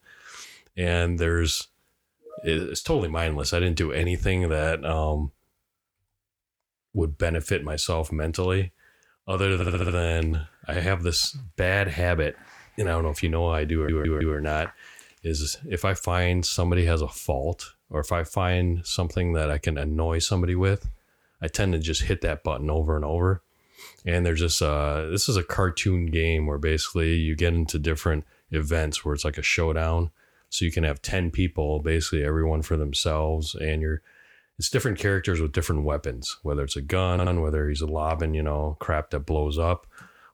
and there's, it's totally mindless. I didn't do anything that um, would benefit myself mentally other than I have this bad habit. And I don't know if you know, I do or not is if i find somebody has a fault or if i find something that i can annoy somebody with i tend to just hit that button over and over and there's this uh, this is a cartoon game where basically you get into different events where it's like a showdown so you can have 10 people basically everyone for themselves and your it's different characters with different weapons whether it's a gun whether he's a lobbing you know crap that blows up